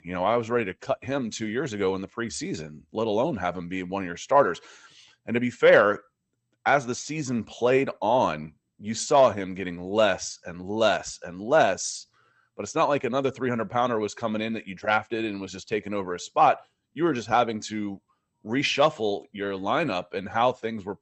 You know, I was ready to cut him two years ago in the preseason, let alone have him be one of your starters. And to be fair, as the season played on, you saw him getting less and less and less. But it's not like another three hundred pounder was coming in that you drafted and was just taking over a spot. You were just having to reshuffle your lineup and how things were